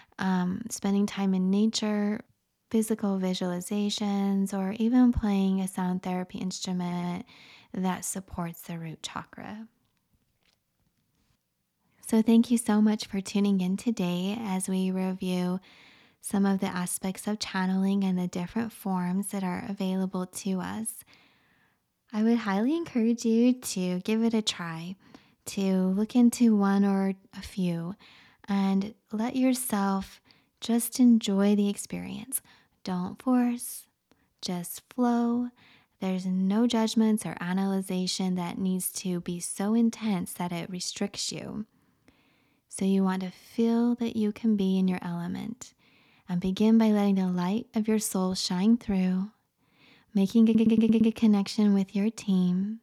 Um, spending time in nature, physical visualizations, or even playing a sound therapy instrument that supports the root chakra. So, thank you so much for tuning in today as we review some of the aspects of channeling and the different forms that are available to us. I would highly encourage you to give it a try, to look into one or a few and let yourself just enjoy the experience. Don't force, just flow. There's no judgments or analyzation that needs to be so intense that it restricts you. So, you want to feel that you can be in your element and begin by letting the light of your soul shine through, making a connection with your team,